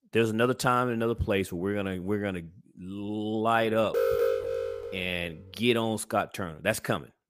There's another time and another place where we're gonna we're gonna light up and get on Scott Turner. That's coming.